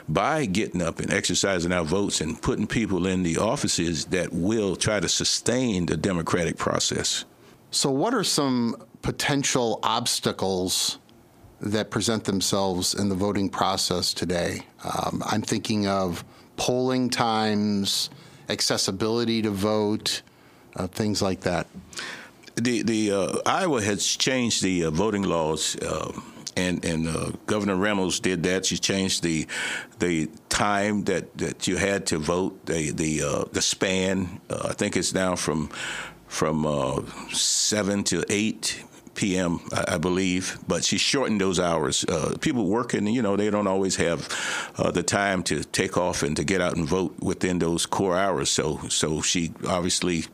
by getting up and exercising our votes and putting people in the offices that will try to sustain the democratic process. So, what are some potential obstacles that present themselves in the voting process today? Um, I'm thinking of polling times, accessibility to vote, uh, things like that. The the uh, Iowa has changed the uh, voting laws, uh, and and uh, Governor Reynolds did that. She changed the the time that, that you had to vote. The the uh, the span uh, I think it's now from from uh, seven to eight p.m. I, I believe, but she shortened those hours. Uh, people working, you know, they don't always have. Uh, the time to take off and to get out and vote within those core hours so so she obviously